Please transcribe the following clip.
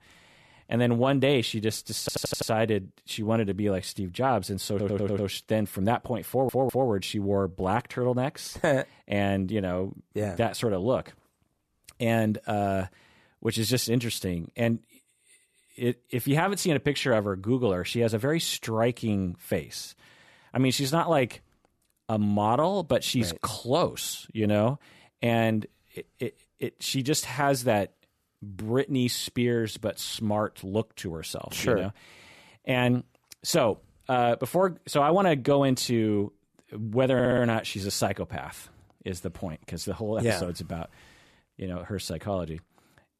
and then one day she just decided she wanted to be like Steve Jobs, and so she, then from that point forward, she wore black turtlenecks and you know yeah. that sort of look, and uh, which is just interesting. And it, if you haven't seen a picture of her, Google her. She has a very striking face. I mean, she's not like a model, but she's right. close, you know. And it, it, it, she just has that Britney Spears but smart look to herself, sure. You know? And so, uh, before, so I want to go into whether or not she's a psychopath is the point because the whole episode's yeah. about you know her psychology.